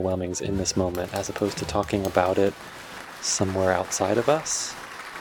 in this moment, as opposed to talking about it somewhere outside of us